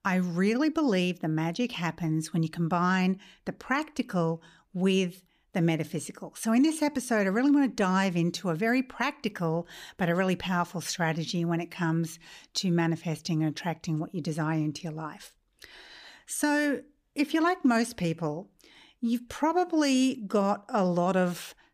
I really believe the magic happens when you combine the practical with the metaphysical. So in this episode, I really want to dive into a very practical, but a really powerful strategy when it comes to manifesting and attracting what you desire into your life. So if you're like most people, you've probably got a lot of